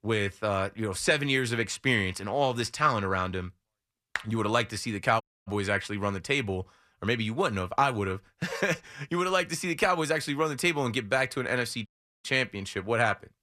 with uh, you know seven years of experience and all of this talent around him. You would have liked to see the Cowboys actually run the table, or maybe you wouldn't have. I would have. you would have liked to see the Cowboys actually run the table and get back to an NFC Championship. What happened?